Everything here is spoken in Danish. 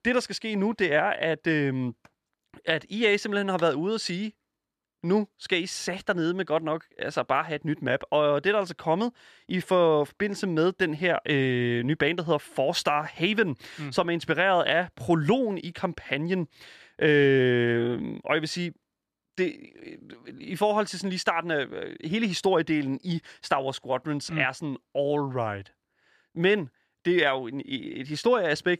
det der skal ske nu, det er at, øh, at I at EA ja, har været ude og sige, nu skal I sætte dernede ned med godt nok, altså bare have et nyt map. Og det er altså kommet. I forbindelse med den her øh, nye bane, der hedder Forstar Haven, mm. som er inspireret af prologen i kampagnen. Øh, og jeg vil sige det, i forhold til sådan lige starten af hele historiedelen i Star Wars Squadrons mm. er sådan all right. Men det er jo en, et